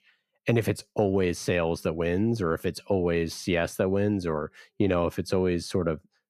and if it's always sales that wins or if it's always cs that wins or you know if it's always sort of uh,